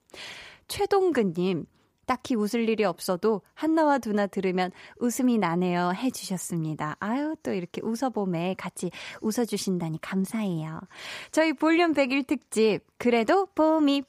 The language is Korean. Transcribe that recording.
최동근님, 딱히 웃을 일이 없어도 한나와 누나 들으면 웃음이 나네요. 해주셨습니다. 아유, 또 이렇게 웃어봄에 같이 웃어주신다니 감사해요. 저희 볼륨 100일 특집, 그래도 봄이